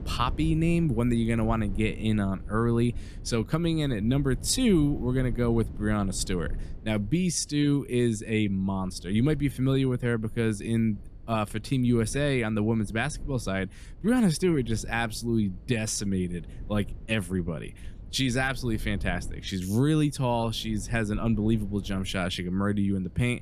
poppy name one that you're going to want to get in on early. So coming in at number 2, we're going to go with Brianna Stewart. Now B Stew is a monster. You might be familiar with her because in uh, for Team USA on the women's basketball side, Brianna Stewart just absolutely decimated like everybody. She's absolutely fantastic. She's really tall. She has an unbelievable jump shot. She can murder you in the paint.